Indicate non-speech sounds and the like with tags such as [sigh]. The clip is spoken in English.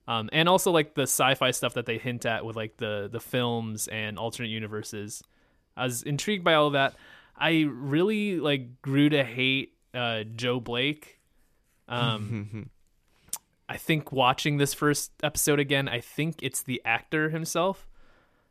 and also like the sci-fi stuff that they hint at with like the the films and alternate universes. I was intrigued by all of that. I really like grew to hate. Uh, joe blake um, [laughs] i think watching this first episode again i think it's the actor himself